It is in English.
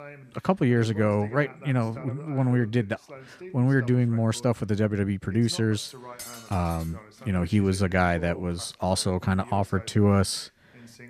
a couple years ago right you know when we were did the, when we were doing more stuff with the WWE producers um, you know he was a guy that was also kind of offered to us